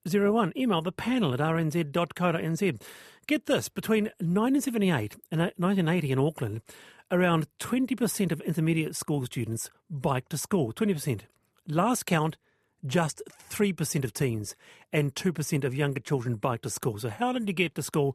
zero one. Email the panel at rnz.co.nz. Get this: between 1978 and 1980 in Auckland, around 20% of intermediate school students biked to school. 20%. Last count, just 3% of teens and 2% of younger children biked to school. So how did you get to school